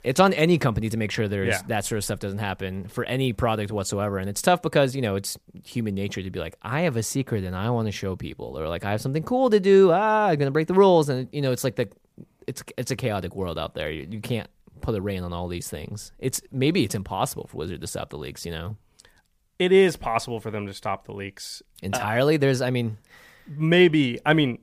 it's on any company to make sure there's yeah. that sort of stuff doesn't happen for any product whatsoever. And it's tough because, you know, it's human nature to be like, I have a secret and I want to show people or like I have something cool to do. Ah, I'm gonna break the rules and you know, it's like the it's it's a chaotic world out there. You, you can't put a rein on all these things. It's maybe it's impossible for Wizard to stop the leaks, you know. It is possible for them to stop the leaks entirely. Uh, There's, I mean, maybe. I mean,